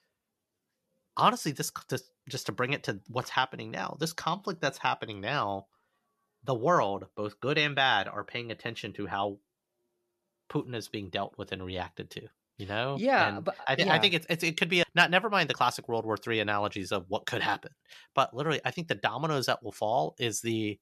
honestly, this just to bring it to what's happening now, this conflict that's happening now. The world, both good and bad, are paying attention to how Putin is being dealt with and reacted to. You know, yeah. And but I think yeah. I think it's, it's it could be a, not. Never mind the classic World War Three analogies of what could happen. But literally, I think the dominoes that will fall is the